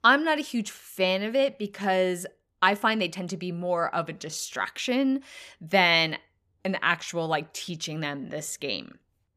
I'm not a huge fan of it because I find they tend to be more of a distraction than an actual, like, teaching them this game.